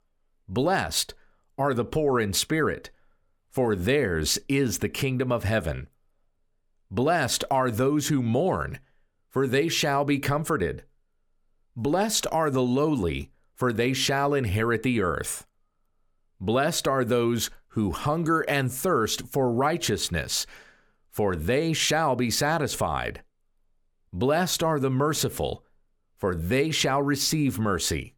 Blessed are the poor in spirit, for theirs is the kingdom of heaven. Blessed are those who mourn. For they shall be comforted. Blessed are the lowly, for they shall inherit the earth. Blessed are those who hunger and thirst for righteousness, for they shall be satisfied. Blessed are the merciful, for they shall receive mercy.